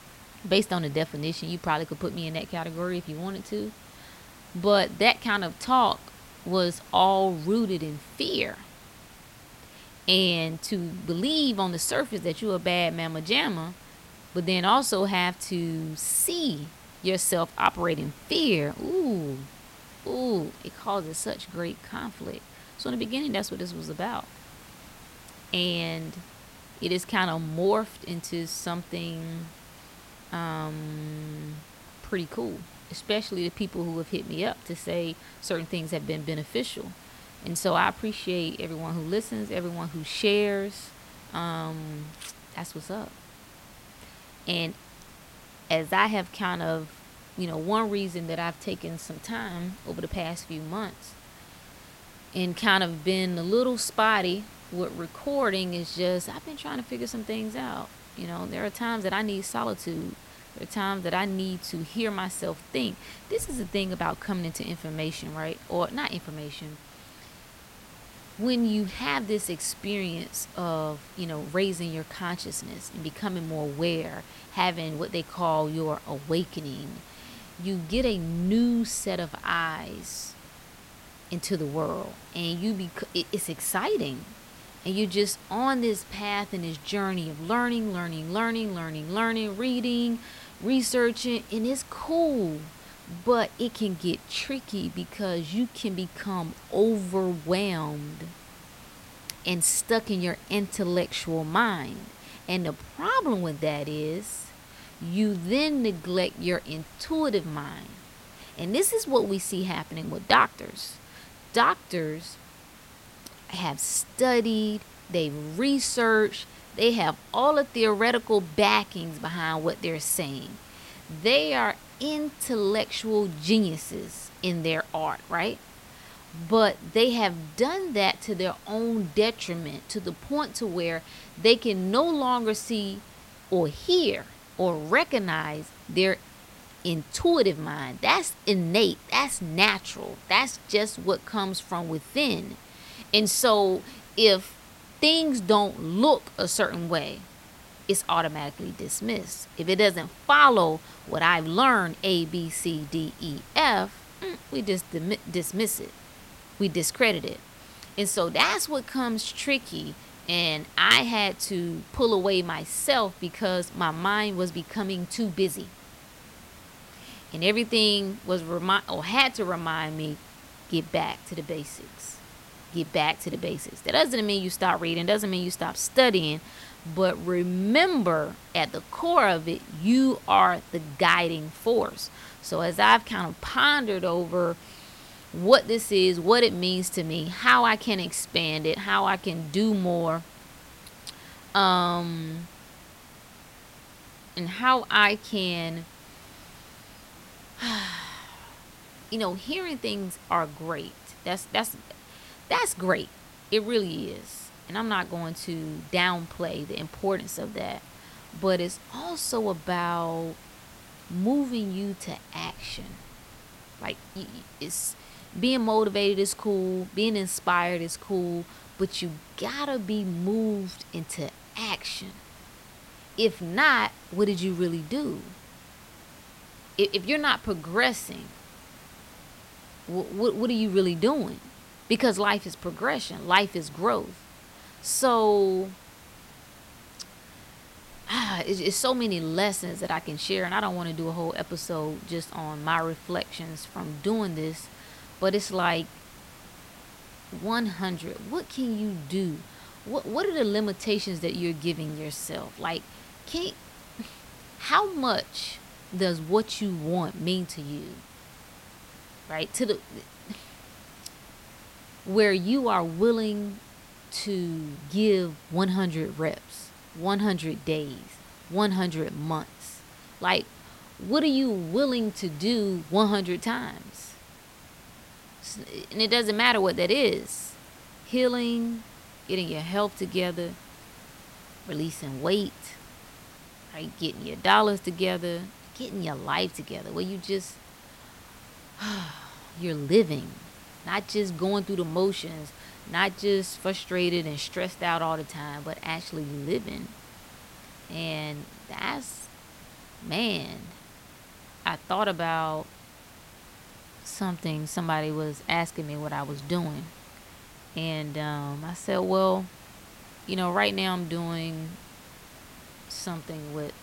based on the definition, you probably could put me in that category if you wanted to. But that kind of talk was all rooted in fear. And to believe on the surface that you're a bad Mama Jamma, but then also have to see yourself operating fear. Ooh oh it causes such great conflict so in the beginning that's what this was about and it is kind of morphed into something um pretty cool especially the people who have hit me up to say certain things have been beneficial and so i appreciate everyone who listens everyone who shares um, that's what's up and as i have kind of you know, one reason that I've taken some time over the past few months and kind of been a little spotty with recording is just I've been trying to figure some things out. You know, there are times that I need solitude, there are times that I need to hear myself think. This is the thing about coming into information, right? Or not information. When you have this experience of you know raising your consciousness and becoming more aware, having what they call your awakening, you get a new set of eyes into the world. and you be, it's exciting and you're just on this path and this journey of learning learning learning learning learning reading researching and it's cool but it can get tricky because you can become overwhelmed and stuck in your intellectual mind and the problem with that is you then neglect your intuitive mind and this is what we see happening with doctors doctors have studied they've researched they have all the theoretical backings behind what they're saying they are intellectual geniuses in their art right but they have done that to their own detriment to the point to where they can no longer see or hear or recognize their Intuitive mind that's innate, that's natural, that's just what comes from within. And so, if things don't look a certain way, it's automatically dismissed. If it doesn't follow what I've learned A, B, C, D, E, F, we just dismiss it, we discredit it. And so, that's what comes tricky. And I had to pull away myself because my mind was becoming too busy and everything was remind or had to remind me get back to the basics get back to the basics that doesn't mean you stop reading doesn't mean you stop studying but remember at the core of it you are the guiding force so as i've kind of pondered over what this is what it means to me how i can expand it how i can do more um and how i can you know, hearing things are great. That's that's that's great. It really is. And I'm not going to downplay the importance of that. But it's also about moving you to action. Like it's being motivated is cool, being inspired is cool, but you gotta be moved into action. If not, what did you really do? If you're not progressing, what are you really doing? Because life is progression, life is growth. So, uh, it's so many lessons that I can share. And I don't want to do a whole episode just on my reflections from doing this, but it's like 100. What can you do? What, what are the limitations that you're giving yourself? Like, can't, how much does what you want mean to you right to the where you are willing to give 100 reps 100 days 100 months like what are you willing to do 100 times and it doesn't matter what that is healing getting your health together releasing weight right getting your dollars together Getting your life together where you just, you're living, not just going through the motions, not just frustrated and stressed out all the time, but actually living. And that's, man, I thought about something. Somebody was asking me what I was doing. And um, I said, well, you know, right now I'm doing something with,